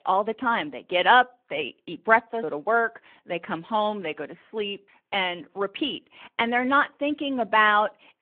all the time. They get up, they eat breakfast, go to work, they come home, they go to sleep and repeat. And they're not thinking about